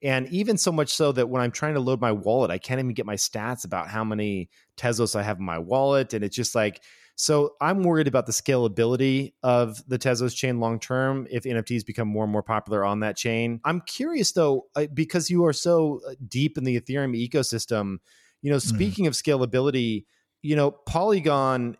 and even so much so that when i'm trying to load my wallet i can't even get my stats about how many tezos i have in my wallet and it's just like so i'm worried about the scalability of the tezos chain long term if nft's become more and more popular on that chain i'm curious though because you are so deep in the ethereum ecosystem you know speaking mm-hmm. of scalability you know polygon